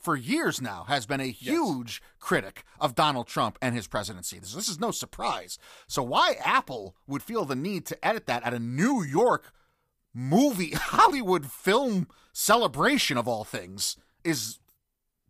for years now has been a huge yes. critic of donald trump and his presidency this, this is no surprise so why apple would feel the need to edit that at a new york movie hollywood film celebration of all things is